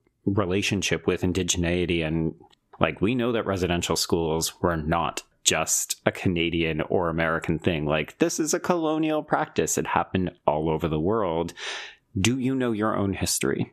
relationship with indigeneity and like we know that residential schools were not just a canadian or american thing like this is a colonial practice it happened all over the world do you know your own history